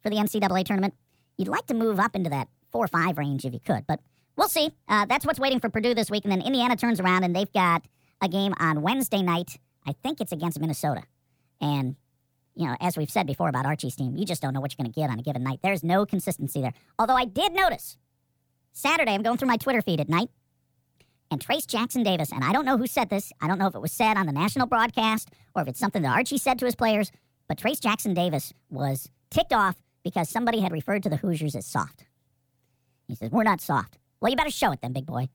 for the NCAA tournament. You'd like to move up into that. Four or five range, if you could, but we'll see. Uh, that's what's waiting for Purdue this week, and then Indiana turns around and they've got a game on Wednesday night. I think it's against Minnesota. And you know, as we've said before about Archie's team, you just don't know what you're going to get on a given night. There's no consistency there. Although I did notice Saturday, I'm going through my Twitter feed at night. And Trace Jackson Davis, and I don't know who said this. I don't know if it was said on the national broadcast or if it's something that Archie said to his players. But Trace Jackson Davis was ticked off because somebody had referred to the Hoosiers as soft. He says, We're not soft. Well, you better show it then, big boy.